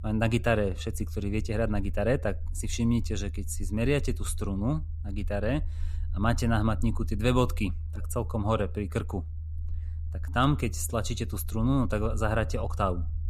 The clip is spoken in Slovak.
Na gitare, všetci, ktorí viete hrať na gitare, tak si všimnite, že keď si zmeriate tú strunu na gitare a máte na hmatníku tie dve bodky, tak celkom hore, pri krku. Tak tam, keď stlačíte tú strunu, no, tak zahráte oktávu.